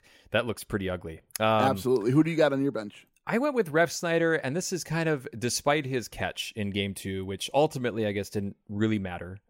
that looks pretty ugly. Um, Absolutely. Who do you got on your bench? i went with rev snyder and this is kind of despite his catch in game two which ultimately i guess didn't really matter